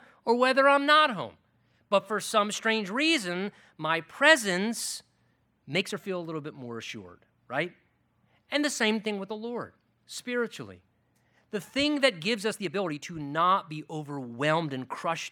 or whether I'm not home. But for some strange reason, my presence makes her feel a little bit more assured, right? And the same thing with the Lord spiritually. The thing that gives us the ability to not be overwhelmed and